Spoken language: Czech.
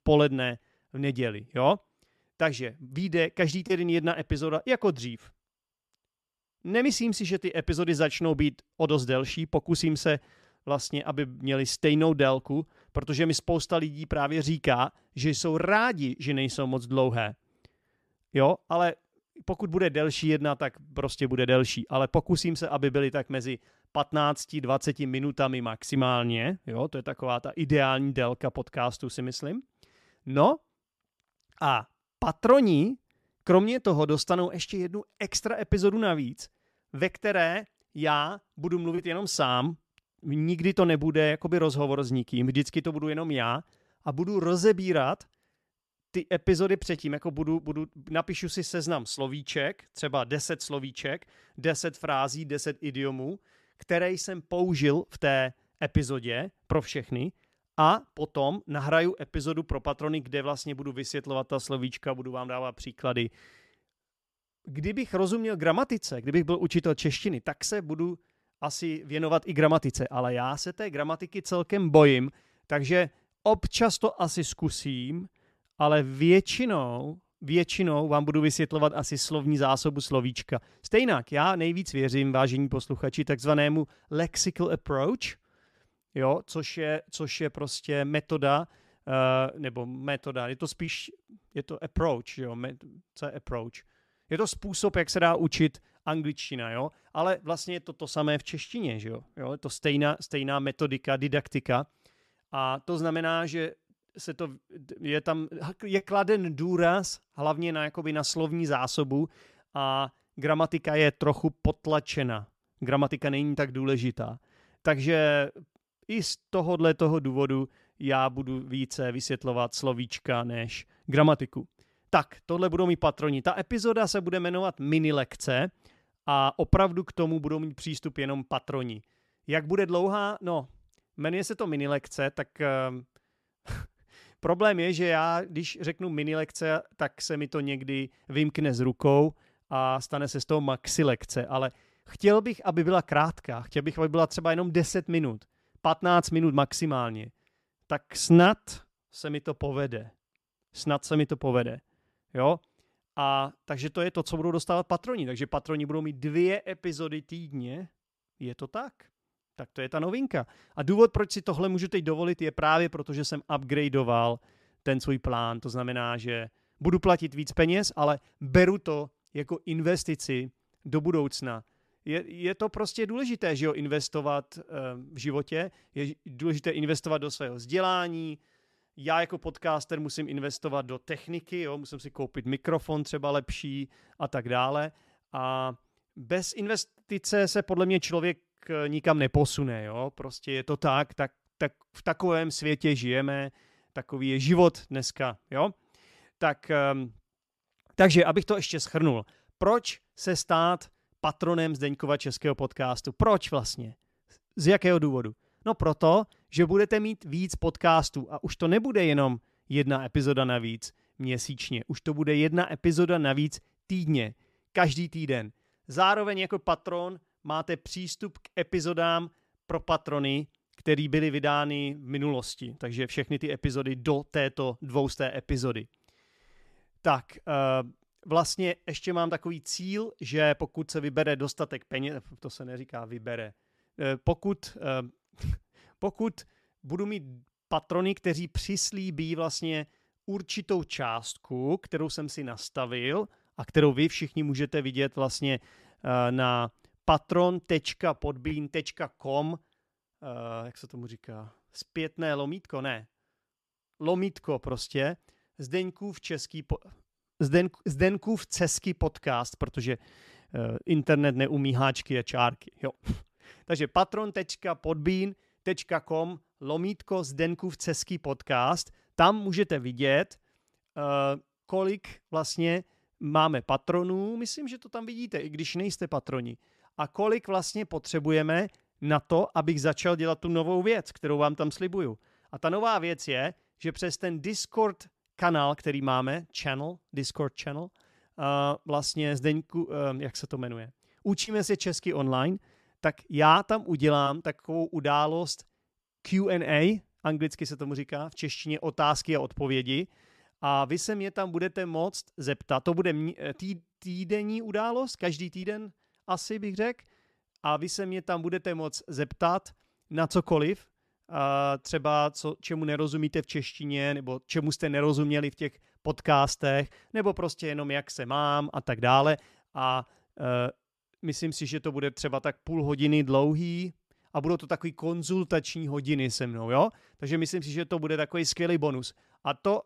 poledne v neděli, jo? Takže vyjde každý týden jedna epizoda jako dřív. Nemyslím si, že ty epizody začnou být o dost delší, pokusím se vlastně, aby měli stejnou délku, protože mi spousta lidí právě říká, že jsou rádi, že nejsou moc dlouhé. Jo, ale pokud bude delší jedna, tak prostě bude delší, ale pokusím se, aby byly tak mezi 15-20 minutami maximálně, jo, to je taková ta ideální délka podcastu, si myslím. No a patroni kromě toho dostanou ještě jednu extra epizodu navíc, ve které já budu mluvit jenom sám, nikdy to nebude jakoby rozhovor s nikým, vždycky to budu jenom já a budu rozebírat ty epizody předtím, jako budu, budu, napíšu si seznam slovíček, třeba deset slovíček, deset frází, deset idiomů, které jsem použil v té epizodě pro všechny a potom nahraju epizodu pro patrony, kde vlastně budu vysvětlovat ta slovíčka, budu vám dávat příklady. Kdybych rozuměl gramatice, kdybych byl učitel češtiny, tak se budu asi věnovat i gramatice, ale já se té gramatiky celkem bojím, takže občas to asi zkusím, ale většinou, většinou vám budu vysvětlovat asi slovní zásobu slovíčka. Stejnak, já nejvíc věřím, vážení posluchači, takzvanému lexical approach, jo, což, je, což je prostě metoda, uh, nebo metoda, je to spíš, je to approach, jo, me, co je approach. Je to způsob, jak se dá učit angličtina, jo? ale vlastně je to to samé v češtině. Že jo? Jo? Je to stejná, stejná metodika, didaktika. A to znamená, že se to, je tam, je kladen důraz, hlavně na, jakoby na slovní zásobu a gramatika je trochu potlačena. Gramatika není tak důležitá. Takže i z tohohle toho důvodu já budu více vysvětlovat slovíčka než gramatiku. Tak, tohle budou mít patroni. Ta epizoda se bude jmenovat mini lekce a opravdu k tomu budou mít přístup jenom patroni. Jak bude dlouhá? No, jmenuje se to mini lekce, tak... Uh, Problém je, že já, když řeknu mini lekce, tak se mi to někdy vymkne z rukou a stane se z toho maxi lekce, ale chtěl bych, aby byla krátká. Chtěl bych, aby byla třeba jenom 10 minut, 15 minut maximálně. Tak snad se mi to povede. Snad se mi to povede, jo? A takže to je to, co budou dostávat patroni, takže patroni budou mít dvě epizody týdně. Je to tak? Tak to je ta novinka. A důvod, proč si tohle můžu teď dovolit, je právě proto, že jsem upgradeoval ten svůj plán. To znamená, že budu platit víc peněz, ale beru to jako investici do budoucna. Je, je to prostě důležité, že jo, investovat uh, v životě. Je důležité investovat do svého vzdělání. Já jako podcaster musím investovat do techniky, jo. Musím si koupit mikrofon třeba lepší a tak dále. A bez investice se podle mě člověk nikam neposune, jo, prostě je to tak, tak, tak v takovém světě žijeme, takový je život dneska, jo, tak takže, abych to ještě schrnul, proč se stát patronem Zdeňkova českého podcastu, proč vlastně, z jakého důvodu, no proto, že budete mít víc podcastů a už to nebude jenom jedna epizoda navíc měsíčně, už to bude jedna epizoda navíc týdně, každý týden, zároveň jako patron Máte přístup k epizodám pro patrony, které byly vydány v minulosti. Takže všechny ty epizody do této dvousté epizody. Tak vlastně ještě mám takový cíl, že pokud se vybere dostatek peněz, to se neříká vybere, pokud, pokud budu mít patrony, kteří přislíbí vlastně určitou částku, kterou jsem si nastavil a kterou vy všichni můžete vidět vlastně na patron.podbín.com, uh, jak se tomu říká, zpětné lomítko, ne. Lomítko prostě, z denku v český po, Zden, ceský podcast, protože uh, internet neumí háčky a čárky. Jo. Takže patron.podbín.com, lomítko z v český podcast, tam můžete vidět, uh, kolik vlastně máme patronů. Myslím, že to tam vidíte, i když nejste patroni. A kolik vlastně potřebujeme na to, abych začal dělat tu novou věc, kterou vám tam slibuju? A ta nová věc je, že přes ten Discord kanál, který máme, channel, Discord channel, uh, vlastně zdeňku, uh, jak se to jmenuje, učíme se česky online, tak já tam udělám takovou událost QA, anglicky se tomu říká, v češtině otázky a odpovědi, a vy se mě tam budete moct zeptat. To bude týdenní událost, každý týden. Asi bych řekl. A vy se mě tam budete moc zeptat na cokoliv, třeba co, čemu nerozumíte v češtině, nebo čemu jste nerozuměli v těch podcastech, nebo prostě jenom jak se mám atd. a tak dále. A myslím si, že to bude třeba tak půl hodiny dlouhý a budou to takový konzultační hodiny se mnou, jo? Takže myslím si, že to bude takový skvělý bonus. A to